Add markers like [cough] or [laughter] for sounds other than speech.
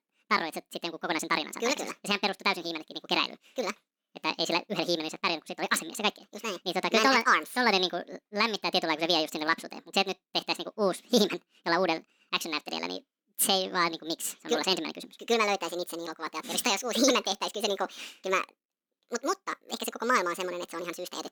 tarroja, että sä sitten jonkun kokonaisen tarinan saat Kyllä, aikaisessa. kyllä. Ja sehän perustui täysin hiimenetkin niin keräilyyn. Kyllä. Että ei sillä yhden hiimenen niin sä pärjännyt, kun siitä oli asemies ja kaikkea. Just näin. Niin, tota, kyllä Tollainen niin kuin, lämmittää tietynlaista, kun se vie just sinne lapsuuteen. Mutta se, että nyt tehtäisiin niin kuin uusi hiimen, jolla uuden action-näyttelijällä, niin se ei vaan niin miksi. Se on minulla se ensimmäinen kysymys. Ky- ky- kyllä mä löytäisin itse niin elokuvateatterista, jos uusi hiimän [laughs] tehtäisiin. Kyllä se niin kuin, kyllä mä, mutta, mutta ehkä se koko maailma on semmoinen, että se on ihan syystä